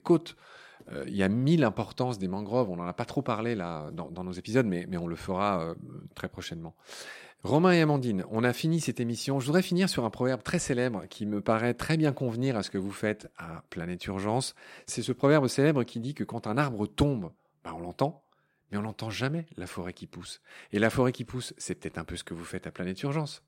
côtes. Il euh, y a mille importances des mangroves. On n'en a pas trop parlé là dans, dans nos épisodes, mais, mais on le fera euh, très prochainement. Romain et Amandine, on a fini cette émission. Je voudrais finir sur un proverbe très célèbre qui me paraît très bien convenir à ce que vous faites à Planète Urgence. C'est ce proverbe célèbre qui dit que quand un arbre tombe, bah, on l'entend, mais on n'entend jamais la forêt qui pousse. Et la forêt qui pousse, c'est peut-être un peu ce que vous faites à Planète Urgence.